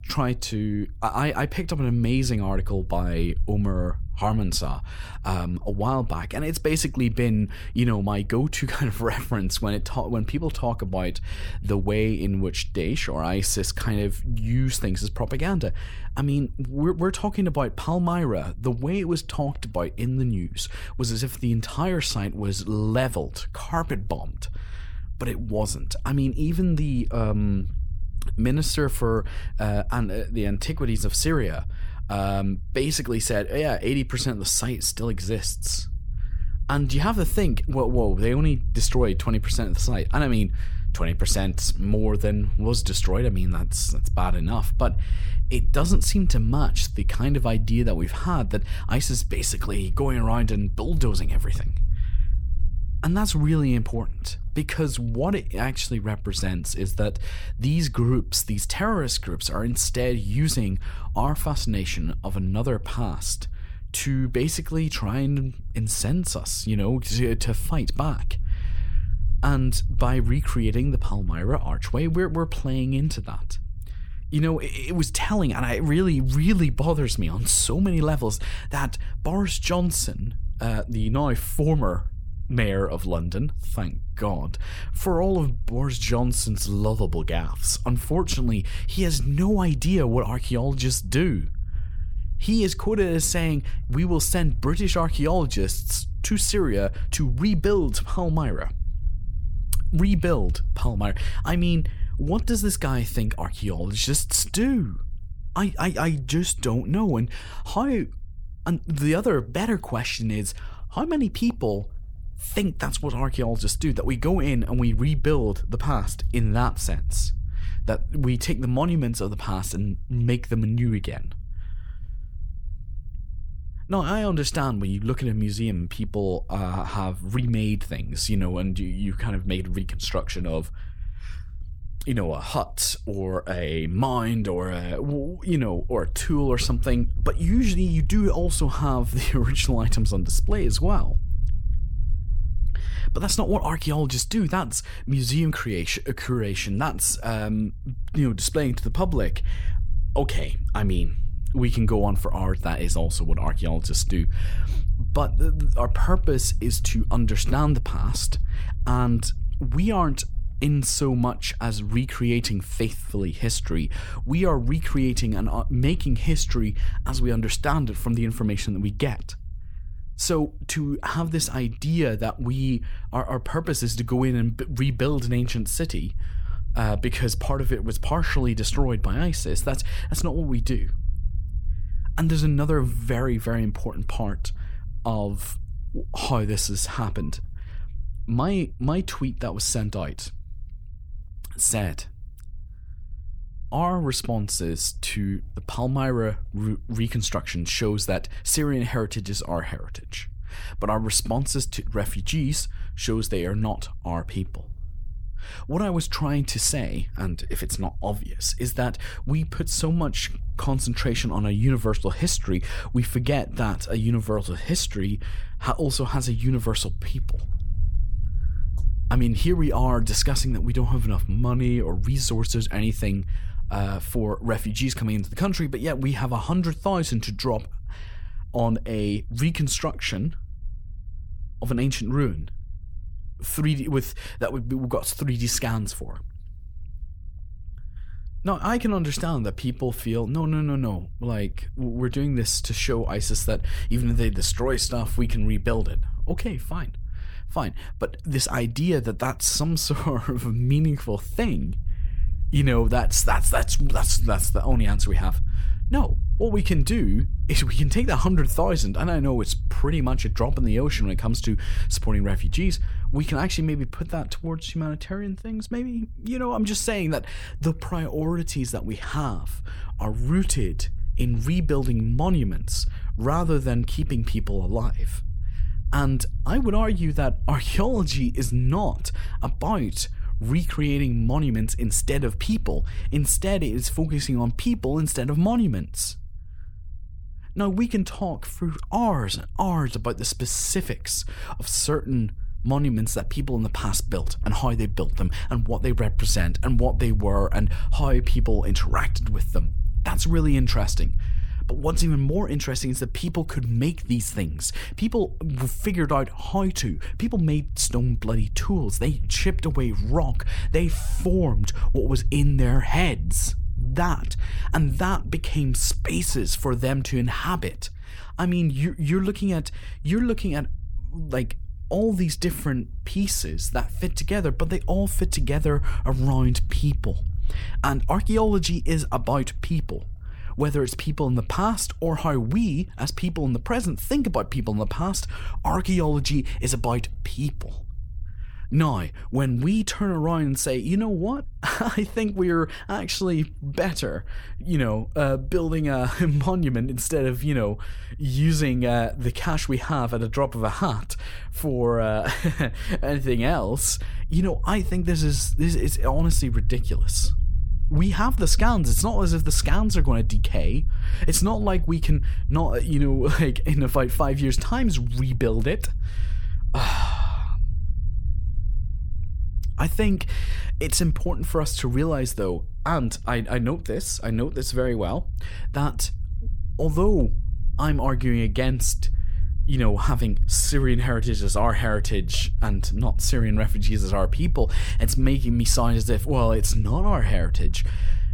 tried to... I, I picked up an amazing article by Omar. Harman saw um, a while back, and it's basically been, you know, my go-to kind of reference when it ta- when people talk about the way in which Daesh or ISIS kind of use things as propaganda. I mean, we're we're talking about Palmyra. The way it was talked about in the news was as if the entire site was leveled, carpet bombed, but it wasn't. I mean, even the um, minister for uh, and the antiquities of Syria. Um, basically, said, oh, yeah, 80% of the site still exists. And you have to think, whoa, well, whoa, they only destroyed 20% of the site. And I mean, 20% more than was destroyed, I mean, that's, that's bad enough. But it doesn't seem to match the kind of idea that we've had that ICE is basically going around and bulldozing everything. And that's really important because what it actually represents is that these groups, these terrorist groups, are instead using our fascination of another past to basically try and incense us, you know, to, to fight back. And by recreating the Palmyra archway, we're, we're playing into that. You know, it, it was telling and it really, really bothers me on so many levels that Boris Johnson, uh, the now former. Mayor of London, thank God, for all of Boris Johnson's lovable gaffes. Unfortunately, he has no idea what archaeologists do. He is quoted as saying, We will send British archaeologists to Syria to rebuild Palmyra. Rebuild Palmyra. I mean, what does this guy think archaeologists do? I, I, I just don't know. And how, and the other better question is, how many people think that's what archaeologists do that we go in and we rebuild the past in that sense that we take the monuments of the past and make them new again now i understand when you look at a museum people uh, have remade things you know and you, you kind of made reconstruction of you know a hut or a mind or a you know or a tool or something but usually you do also have the original items on display as well but that's not what archaeologists do. That's museum creation. That's um, you know displaying to the public. Okay, I mean we can go on for art. That is also what archaeologists do. But th- th- our purpose is to understand the past, and we aren't in so much as recreating faithfully history. We are recreating and uh, making history as we understand it from the information that we get. So, to have this idea that we, our, our purpose is to go in and b- rebuild an ancient city uh, because part of it was partially destroyed by ISIS, that's, that's not what we do. And there's another very, very important part of how this has happened. My, my tweet that was sent out said our responses to the Palmyra reconstruction shows that Syrian heritage is our heritage but our responses to refugees shows they are not our people what i was trying to say and if it's not obvious is that we put so much concentration on a universal history we forget that a universal history also has a universal people i mean here we are discussing that we don't have enough money or resources anything uh, for refugees coming into the country but yet we have 100,000 to drop on a reconstruction of an ancient ruin. 3 with that we've got 3d scans for. now i can understand that people feel, no, no, no, no, like we're doing this to show isis that even if they destroy stuff we can rebuild it. okay, fine, fine, but this idea that that's some sort of a meaningful thing, you know that's that's that's that's that's the only answer we have. No, what we can do is we can take the hundred thousand, and I know it's pretty much a drop in the ocean when it comes to supporting refugees. We can actually maybe put that towards humanitarian things. Maybe you know, I'm just saying that the priorities that we have are rooted in rebuilding monuments rather than keeping people alive. And I would argue that archaeology is not about. Recreating monuments instead of people. Instead, it is focusing on people instead of monuments. Now we can talk through hours and hours about the specifics of certain monuments that people in the past built, and how they built them, and what they represent, and what they were, and how people interacted with them. That's really interesting but what's even more interesting is that people could make these things people figured out how to people made stone bloody tools they chipped away rock they formed what was in their heads that and that became spaces for them to inhabit i mean you're looking at you're looking at like all these different pieces that fit together but they all fit together around people and archaeology is about people whether it's people in the past or how we, as people in the present, think about people in the past, archaeology is about people. Now, when we turn around and say, you know what, I think we're actually better, you know, uh, building a monument instead of, you know, using uh, the cash we have at a drop of a hat for uh, anything else, you know, I think this is, this is honestly ridiculous we have the scans it's not as if the scans are going to decay it's not like we can not you know like in about five years times rebuild it uh, i think it's important for us to realize though and I, I note this i note this very well that although i'm arguing against you know, having Syrian heritage as our heritage and not Syrian refugees as our people, it's making me sound as if, well, it's not our heritage.